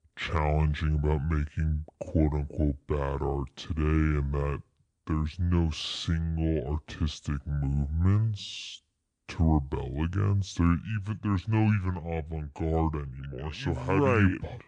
challenging about making quote unquote bad art today, and that there's no single artistic movements to rebel against. There even there's no even avant garde anymore. So right. how do